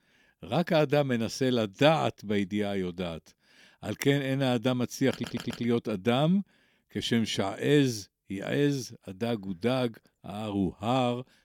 בידיע. רק האדם מנסה לדעת בידיעה היודעת. על כן אין האדם מצליח להיות אדם כשם שהעז היא עז, הדג הוא דג, ההר הוא הר,